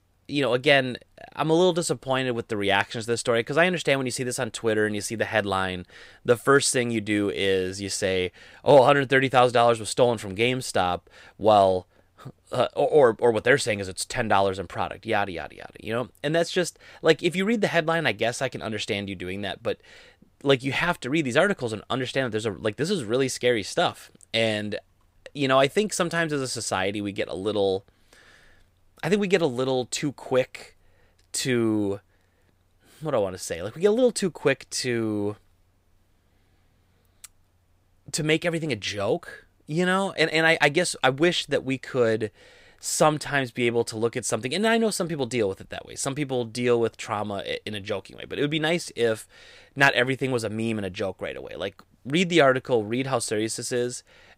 You know, again, I'm a little disappointed with the reactions to this story because I understand when you see this on Twitter and you see the headline, the first thing you do is you say, Oh, $130,000 was stolen from GameStop. Well, uh, or, or what they're saying is it's $10 in product, yada, yada, yada. You know, and that's just like if you read the headline, I guess I can understand you doing that, but like you have to read these articles and understand that there's a like, this is really scary stuff. And, you know, I think sometimes as a society, we get a little i think we get a little too quick to what do i want to say like we get a little too quick to to make everything a joke you know and and I, I guess i wish that we could sometimes be able to look at something and i know some people deal with it that way some people deal with trauma in a joking way but it would be nice if not everything was a meme and a joke right away like read the article read how serious this is